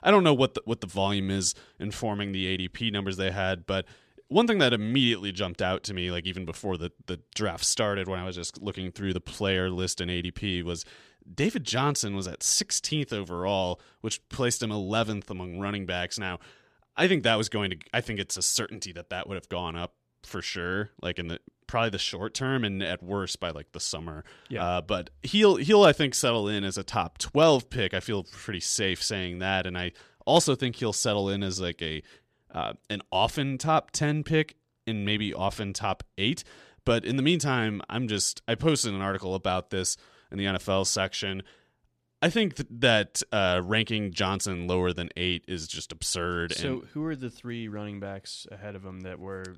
I don't know what the, what the volume is informing the ADP numbers they had but one thing that immediately jumped out to me like even before the the draft started when I was just looking through the player list in ADP was David Johnson was at 16th overall which placed him 11th among running backs now I think that was going to I think it's a certainty that that would have gone up for sure like in the Probably the short term, and at worst by like the summer. Yeah. Uh, but he'll he'll I think settle in as a top twelve pick. I feel pretty safe saying that, and I also think he'll settle in as like a uh, an often top ten pick, and maybe often top eight. But in the meantime, I'm just I posted an article about this in the NFL section. I think th- that uh, ranking Johnson lower than eight is just absurd. So and- who are the three running backs ahead of him that were